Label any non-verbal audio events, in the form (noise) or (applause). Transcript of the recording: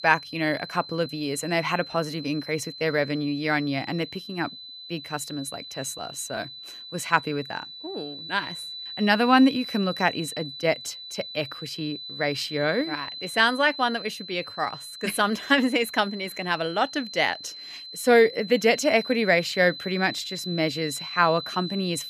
back, you know, a couple of years and they've had a positive increase with their revenue year on year and they're picking up big customers like Tesla so was happy with that. Oh, nice. Another one that you can look at is a debt to equity ratio. Right. This sounds like one that we should be across because sometimes (laughs) these companies can have a lot of debt. So the debt to equity ratio pretty much just measures how a company is